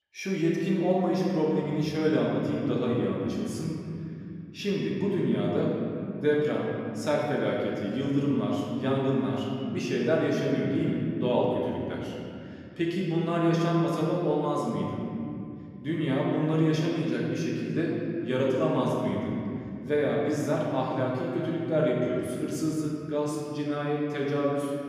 Şu yetkin olmayış problemini şöyle anlatayım daha iyi anlaşılsın. Şimdi bu dünyada deprem, sel felaketi, yıldırımlar, yangınlar bir şeyler yaşanıyor değil mi? Doğal kötülükler. Peki bunlar yaşanmasa da olmaz mıydı? Dünya bunları yaşamayacak bir şekilde yaratılamaz mıydı? Veya bizler ahlaki kötülükler yapıyoruz. Hırsızlık, gasp, cinayet, tecavüz.